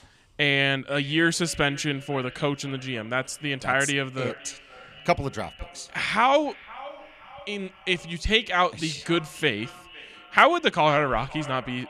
and a year suspension for the coach and the GM. That's the entirety that's of the it. couple of draft picks. How in if you take out the good faith, how would the Colorado Rockies not be